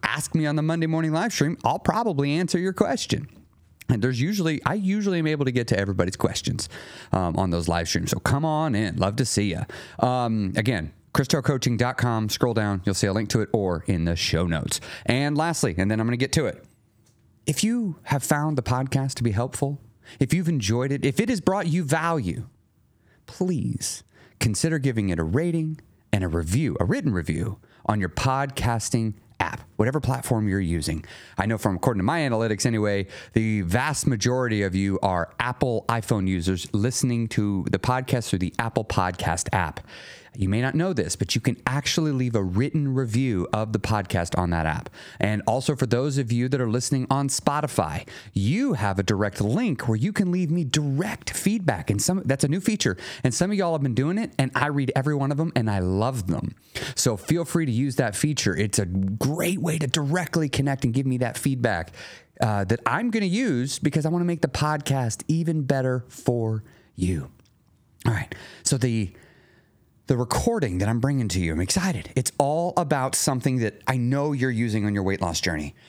Ask me on the Monday morning live stream; I'll probably answer your question. And there's usually I usually am able to get to everybody's questions. Um, on those live streams. So come on in. Love to see you. Um, again, crystalcoaching.com. Scroll down, you'll see a link to it or in the show notes. And lastly, and then I'm going to get to it. If you have found the podcast to be helpful, if you've enjoyed it, if it has brought you value, please consider giving it a rating and a review, a written review on your podcasting app, whatever platform you're using. I know from according to my analytics anyway, the vast majority of you are Apple iPhone users listening to the podcast through the Apple Podcast app. You may not know this, but you can actually leave a written review of the podcast on that app. And also for those of you that are listening on Spotify, you have a direct link where you can leave me direct feedback and some that's a new feature, and some of y'all have been doing it and I read every one of them and I love them. So feel free to use that feature. It's a great way to directly connect and give me that feedback uh, that I'm going to use because I want to make the podcast even better for you. All right. So the the recording that I'm bringing to you, I'm excited. It's all about something that I know you're using on your weight loss journey.